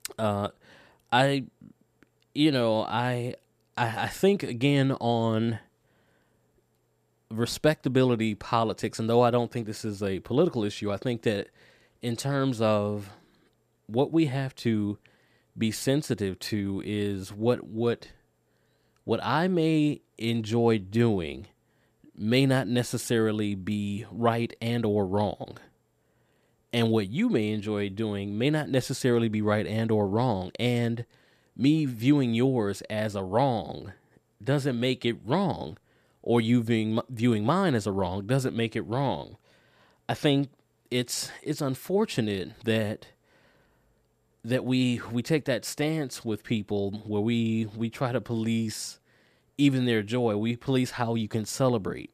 Uh, I, you know, I, I I think again on respectability politics, and though I don't think this is a political issue, I think that in terms of what we have to be sensitive to is what what what I may enjoy doing may not necessarily be right and or wrong and what you may enjoy doing may not necessarily be right and or wrong and me viewing yours as a wrong doesn't make it wrong or you viewing mine as a wrong doesn't make it wrong. I think it's it's unfortunate that, that we we take that stance with people where we we try to police even their joy we police how you can celebrate